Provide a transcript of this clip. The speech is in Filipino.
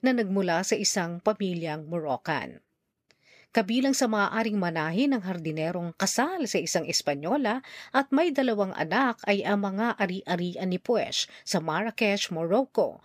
na nagmula sa isang pamilyang Moroccan kabilang sa maaaring manahin ng hardinerong kasal sa isang Espanyola at may dalawang anak ay ang mga ari-arian ni Puesh sa Marrakech, Morocco